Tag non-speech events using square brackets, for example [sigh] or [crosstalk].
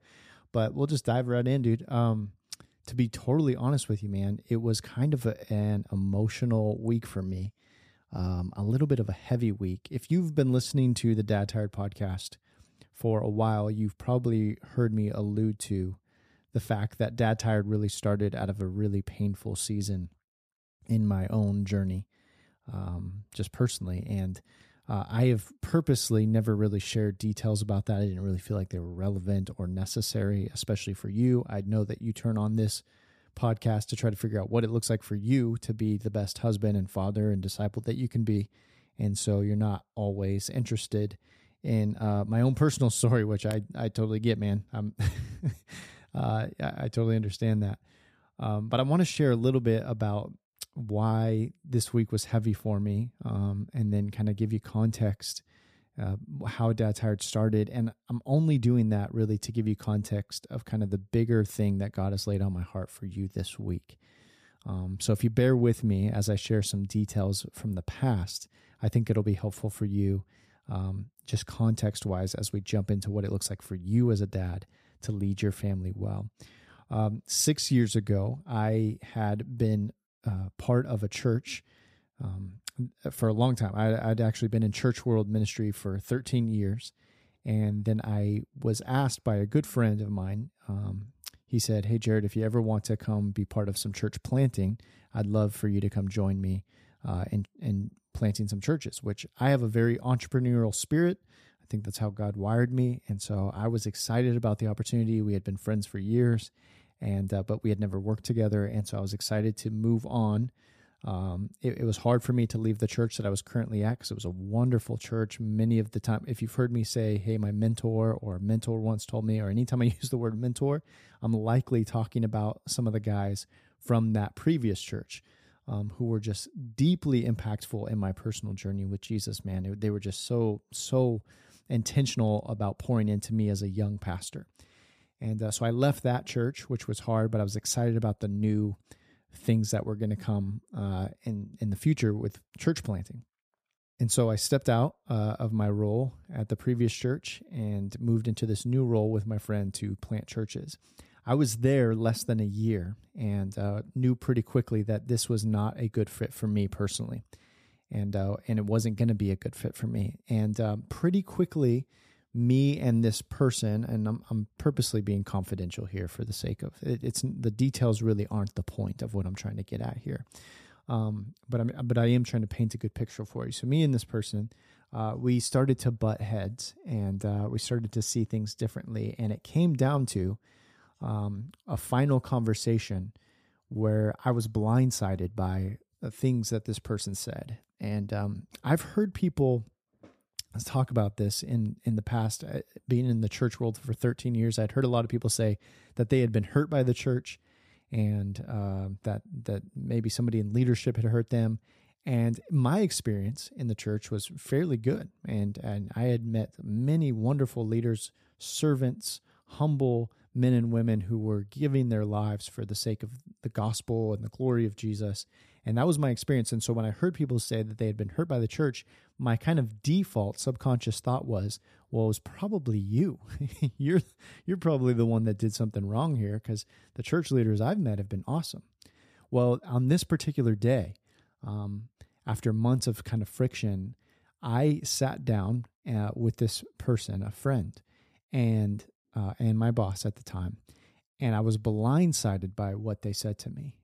But we'll just dive right in, dude. Um, to be totally honest with you, man, it was kind of a, an emotional week for me um, a little bit of a heavy week. If you've been listening to the Dad Tired podcast for a while, you've probably heard me allude to the fact that Dad Tired really started out of a really painful season in my own journey, um, just personally. And uh, I have purposely never really shared details about that. I didn't really feel like they were relevant or necessary, especially for you. I know that you turn on this. Podcast to try to figure out what it looks like for you to be the best husband and father and disciple that you can be. And so you're not always interested in uh, my own personal story, which I, I totally get, man. I'm, [laughs] uh, I, I totally understand that. Um, but I want to share a little bit about why this week was heavy for me um, and then kind of give you context. Uh, how Dad's Tired started. And I'm only doing that really to give you context of kind of the bigger thing that God has laid on my heart for you this week. Um, so if you bear with me as I share some details from the past, I think it'll be helpful for you um, just context wise as we jump into what it looks like for you as a dad to lead your family well. Um, six years ago, I had been uh, part of a church. Um, for a long time I'd actually been in church world ministry for thirteen years and then I was asked by a good friend of mine um, he said, "Hey Jared if you ever want to come be part of some church planting, I'd love for you to come join me uh, in in planting some churches which I have a very entrepreneurial spirit. I think that's how God wired me and so I was excited about the opportunity we had been friends for years and uh, but we had never worked together and so I was excited to move on. Um, it, it was hard for me to leave the church that I was currently at because it was a wonderful church. Many of the time, if you've heard me say, hey, my mentor or mentor once told me, or anytime I use the word mentor, I'm likely talking about some of the guys from that previous church um, who were just deeply impactful in my personal journey with Jesus, man. They were just so, so intentional about pouring into me as a young pastor. And uh, so I left that church, which was hard, but I was excited about the new. Things that were going to come uh, in in the future with church planting, and so I stepped out uh, of my role at the previous church and moved into this new role with my friend to plant churches. I was there less than a year and uh, knew pretty quickly that this was not a good fit for me personally, and uh, and it wasn't going to be a good fit for me. And um, pretty quickly me and this person and I'm, I'm purposely being confidential here for the sake of it, it's the details really aren't the point of what i'm trying to get at here um, but, I'm, but i am trying to paint a good picture for you so me and this person uh, we started to butt heads and uh, we started to see things differently and it came down to um, a final conversation where i was blindsided by the things that this person said and um, i've heard people Let's talk about this in, in the past. Being in the church world for thirteen years, I'd heard a lot of people say that they had been hurt by the church, and uh, that that maybe somebody in leadership had hurt them. And my experience in the church was fairly good, and and I had met many wonderful leaders, servants, humble men and women who were giving their lives for the sake of the gospel and the glory of Jesus. And that was my experience. And so when I heard people say that they had been hurt by the church. My kind of default subconscious thought was, well, it was probably you. [laughs] you're you're probably the one that did something wrong here because the church leaders I've met have been awesome. Well, on this particular day, um, after months of kind of friction, I sat down uh, with this person, a friend, and uh, and my boss at the time, and I was blindsided by what they said to me.